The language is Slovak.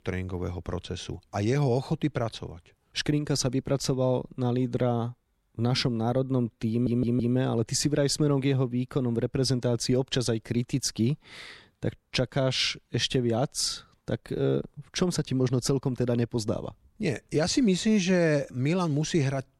tréningového procesu a jeho ochoty pracovať. Škrinka sa vypracoval na lídra v našom národnom týme, ale ty si vraj smerom k jeho výkonom v reprezentácii občas aj kriticky, tak čakáš ešte viac tak v čom sa ti možno celkom teda nepozdáva? Nie, ja si myslím, že Milan musí hrať